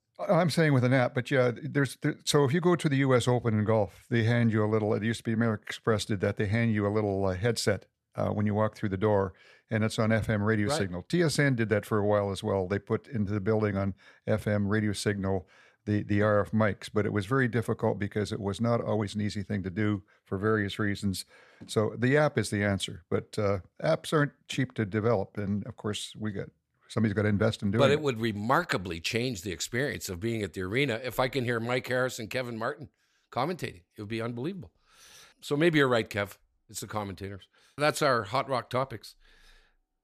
I'm saying with an app, but yeah, there's, there, so if you go to the U.S. Open in Gulf, they hand you a little, it used to be American Express did that, they hand you a little a headset uh, when you walk through the door, and it's on FM radio right. signal. TSN did that for a while as well. They put into the building on FM radio signal. The, the RF mics, but it was very difficult because it was not always an easy thing to do for various reasons. So, the app is the answer, but uh, apps aren't cheap to develop. And of course, we got somebody's got to invest in doing but it. But it would remarkably change the experience of being at the arena if I can hear Mike Harris and Kevin Martin commentating. It would be unbelievable. So, maybe you're right, Kev. It's the commentators. That's our Hot Rock Topics.